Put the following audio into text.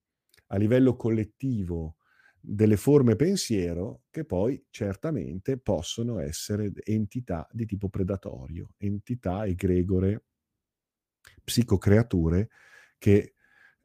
a livello collettivo delle forme pensiero che poi certamente possono essere entità di tipo predatorio, entità egregore, psicocreature che